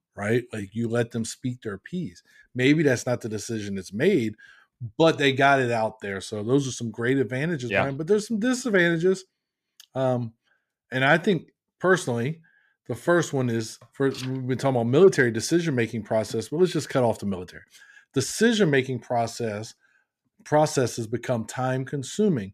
right? Like you let them speak their piece. Maybe that's not the decision that's made, but they got it out there. So those are some great advantages, yeah. Brian, but there's some disadvantages. Um, and I think personally, the first one is for we've been talking about military decision making process but let's just cut off the military decision making process process has become time consuming